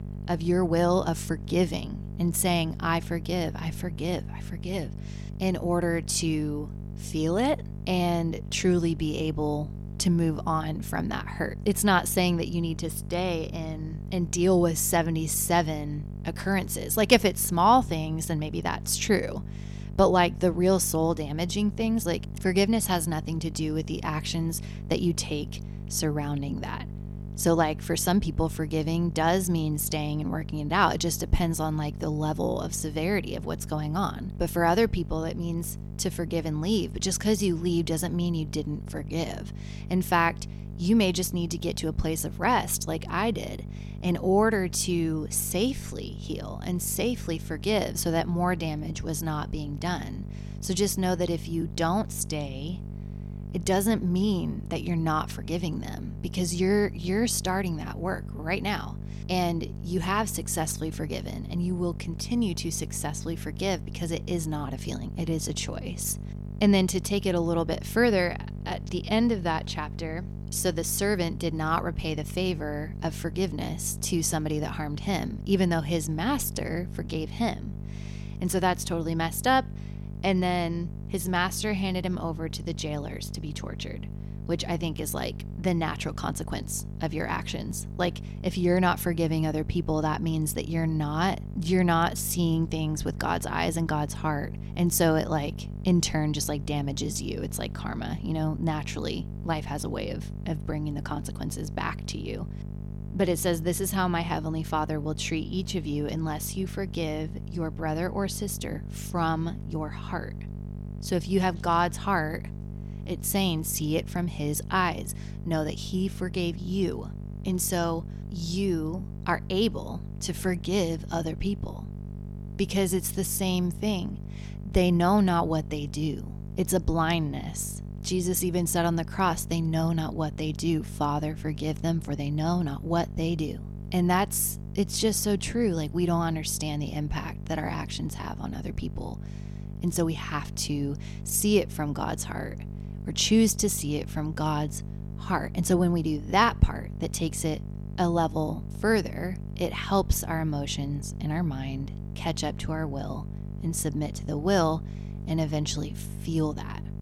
of your will of forgiving and saying i forgive i forgive i forgive in order to feel it and truly be able To move on from that hurt, it's not saying that you need to stay in and deal with 77 occurrences. Like, if it's small things, then maybe that's true. But, like, the real soul damaging things, like, forgiveness has nothing to do with the actions that you take surrounding that so like for some people forgiving does mean staying and working it out it just depends on like the level of severity of what's going on but for other people it means to forgive and leave but just because you leave doesn't mean you didn't forgive in fact you may just need to get to a place of rest like i did in order to safely heal and safely forgive so that more damage was not being done so just know that if you don't stay it doesn't mean that you're not forgiving them because you're you're starting that work right now and you have successfully forgiven and you will continue to successfully forgive because it is not a feeling it is a choice and then to take it a little bit further at the end of that chapter so the servant did not repay the favor of forgiveness to somebody that harmed him even though his master forgave him and so that's totally messed up and then his master handed him over to the jailers to be tortured which i think is like the natural consequence of your actions like if you're not forgiving other people that means that you're not you're not seeing things with god's eyes and god's heart and so it like in turn just like damages you it's like karma you know naturally life has a way of of bringing the consequences back to you but it says this is how my heavenly father will treat each of you unless you forgive your brother or sister from your heart so if you have god's heart it's saying see it from his eyes know that he forgave you and so you are able to forgive other people because it's the same thing they know not what they do it's a blindness jesus even said on the cross they know not what they do father forgive them for they know not what they do and that's it's just so true like we don't understand the impact that our actions have on other people and so we have to see it from God's heart or choose to see it from God's heart. And so when we do that part that takes it a level further, it helps our emotions and our mind catch up to our will and submit to the will and eventually feel that.